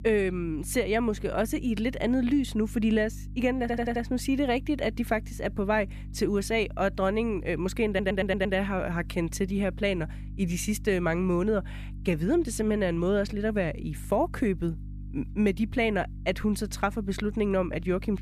øh, ser jeg måske også i et lidt andet lys nu. Fordi lad os, igen, lad os nu sige det rigtigt, at de faktisk er på vej til USA, og dronningen øh, måske endda har, har kendt til de her planer i de sidste mange måneder. Kan jeg ved, om det simpelthen er en måde også lidt at være i forkøbet med de planer, at hun så træffer beslutningen om, at